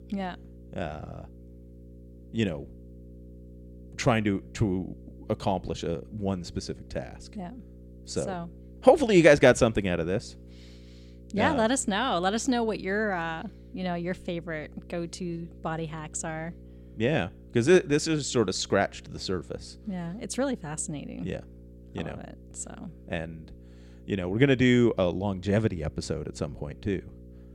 yeah uh you know trying to to accomplish a one specific task yeah so, so. hopefully you guys got something out of this yeah uh, let us know let us know what your uh you know your favorite go-to body hacks are yeah because this is sort of scratched the surface yeah it's really fascinating yeah you know it, so and you know we're gonna do a longevity episode at some point too